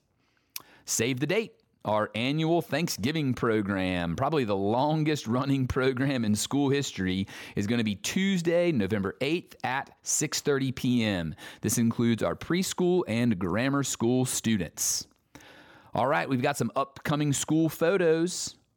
Save the date. Our annual Thanksgiving program, probably the longest running program in school history, is going to be Tuesday, November 8th at 6:30 p.m. This includes our preschool and grammar school students. All right, we've got some upcoming school photos.